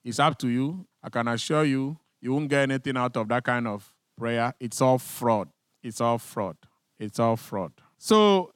it's up to you. I can assure you, you won't get anything out of that kind of prayer. It's all fraud. It's all fraud. It's all fraud. So